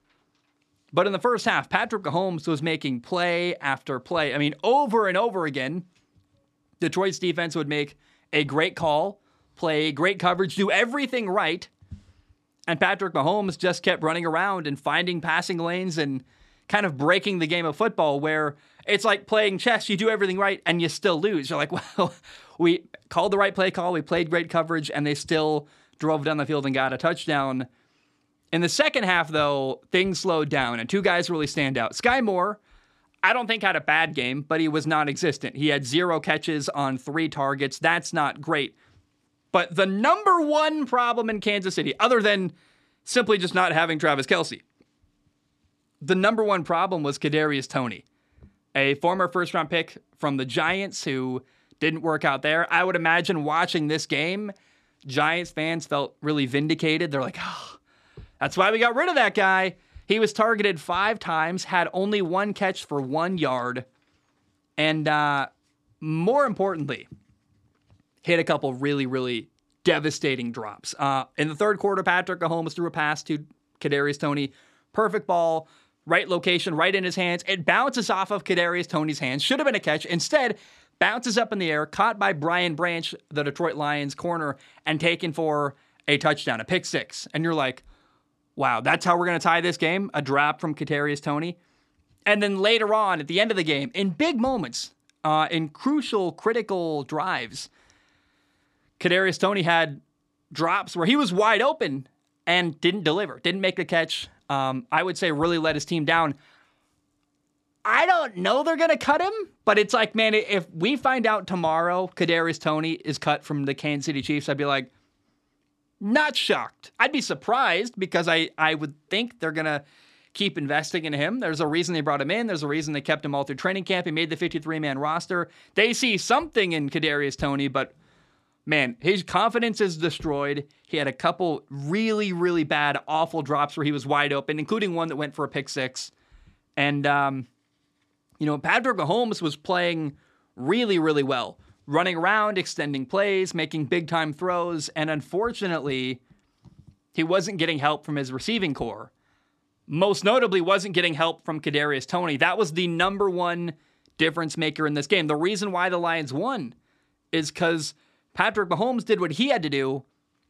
But in the first half, Patrick Mahomes was making play after play. I mean, over and over again, Detroit's defense would make a great call, play great coverage, do everything right. And Patrick Mahomes just kept running around and finding passing lanes and kind of breaking the game of football where it's like playing chess. You do everything right and you still lose. You're like, well, we called the right play call. We played great coverage and they still drove down the field and got a touchdown. In the second half, though, things slowed down and two guys really stand out. Sky Moore, I don't think, had a bad game, but he was non existent. He had zero catches on three targets. That's not great. But the number one problem in Kansas City, other than simply just not having Travis Kelsey, the number one problem was Kadarius Tony, a former first-round pick from the Giants who didn't work out there. I would imagine watching this game, Giants fans felt really vindicated. They're like, oh, "That's why we got rid of that guy. He was targeted five times, had only one catch for one yard, and uh, more importantly." Hit a couple really really devastating drops uh, in the third quarter. Patrick Mahomes threw a pass to Kadarius Tony, perfect ball, right location, right in his hands. It bounces off of Kadarius Tony's hands. Should have been a catch. Instead, bounces up in the air, caught by Brian Branch, the Detroit Lions corner, and taken for a touchdown, a pick six. And you're like, wow, that's how we're gonna tie this game. A drop from Kadarius Tony, and then later on at the end of the game, in big moments, uh, in crucial critical drives. Kadarius Tony had drops where he was wide open and didn't deliver, didn't make the catch. Um, I would say really let his team down. I don't know they're gonna cut him, but it's like, man, if we find out tomorrow Kadarius Tony is cut from the Kansas City Chiefs, I'd be like, not shocked. I'd be surprised because I, I would think they're gonna keep investing in him. There's a reason they brought him in. There's a reason they kept him all through training camp. He made the 53-man roster. They see something in Kadarius Tony, but. Man, his confidence is destroyed. He had a couple really, really bad, awful drops where he was wide open, including one that went for a pick six. And um, you know, Patrick Mahomes was playing really, really well, running around, extending plays, making big time throws. And unfortunately, he wasn't getting help from his receiving core. Most notably, wasn't getting help from Kadarius Tony. That was the number one difference maker in this game. The reason why the Lions won is because. Patrick Mahomes did what he had to do,